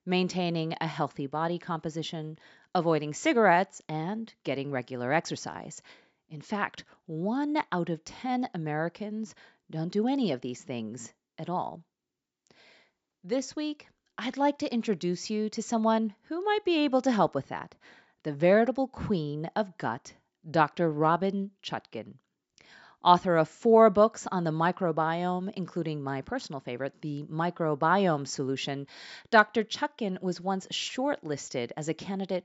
maintaining a healthy body composition, avoiding cigarettes, and getting regular exercise. In fact, 1 out of 10 Americans don't do any of these things at all. This week, I'd like to introduce you to someone who might be able to help with that. The veritable queen of gut, Dr. Robin Chutkin. Author of four books on the microbiome, including my personal favorite, The Microbiome Solution, Dr. Chutkin was once shortlisted as a